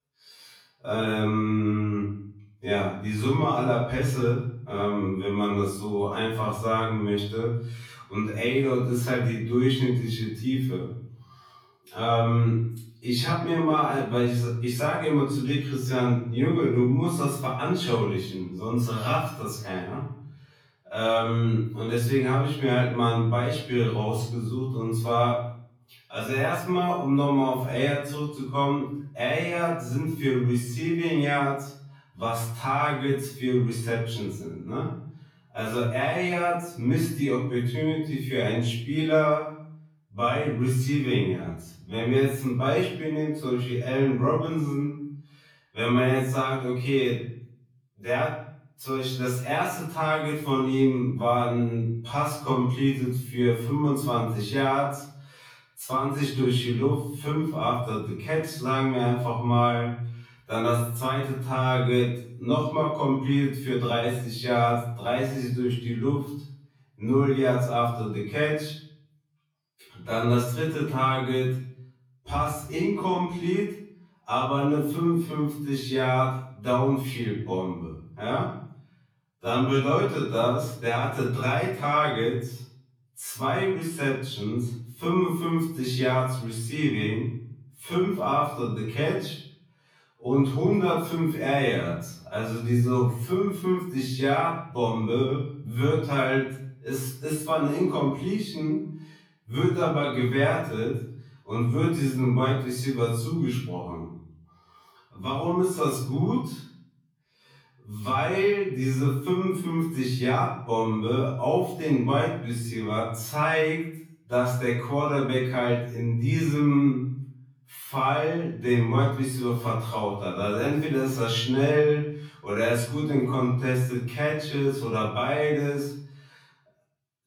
ja, die Summe aller Pässe, ähm, wenn man das so einfach sagen möchte. Und A lot ist halt die durchschnittliche Tiefe. Ähm, ich habe mir mal, weil ich, ich sage immer zu dir, Christian Junge, du musst das veranschaulichen, sonst rafft das keiner. Ähm, und deswegen habe ich mir halt mal ein Beispiel rausgesucht und zwar, also erstmal, um nochmal auf Air yards zurückzukommen, Air yards sind für Receiving yards, was Targets für Receptions sind, ne? Also er misst die Opportunity für einen Spieler bei Receiving Yards. Wenn wir jetzt ein Beispiel nehmen, zum Beispiel Allen Robinson, wenn man jetzt sagt, okay, der hat zum Beispiel das erste Target von ihm, war ein Pass Completed für 25 Yards, 20 durch die Luft, 5 after the catch, sagen wir einfach mal. Dann das zweite Target, nochmal Completed für 30 Yards, 30 durch die Luft, 0 Yards after the catch. Dann das dritte Target, Pass Incomplete, aber eine 55 Yard Downfield Bombe. Ja? Dann bedeutet das, der hatte drei Targets, 2 Receptions, 55 Yards Receiving, 5 After the Catch und 105 Air Yards. Also diese 55 Yard Bombe wird halt, ist, ist zwar eine Incompletion, wird aber gewertet und wird diesem Wide Receiver zugesprochen. Warum ist das gut? Weil diese 55 Yard Bombe auf den Wide Receiver zeigt, dass der Quarterback halt in diesem Fall dem Wide Receiver vertraut hat. Also entweder ist er schnell oder er ist gut in Contested Catches oder beides.